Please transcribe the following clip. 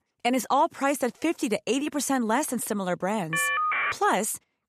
And is all priced at 50 to 80% less than similar brands. Plus,